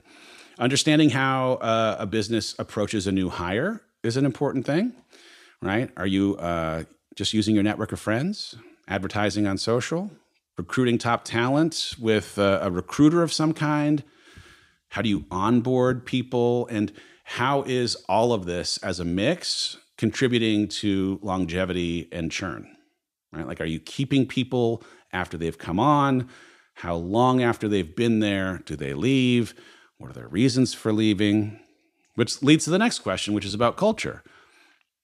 Understanding how uh, a business approaches a new hire is an important thing, right? Are you uh, just using your network of friends, advertising on social, recruiting top talent with a recruiter of some kind? How do you onboard people? And how is all of this as a mix contributing to longevity and churn? Right? like are you keeping people after they've come on how long after they've been there do they leave what are their reasons for leaving which leads to the next question which is about culture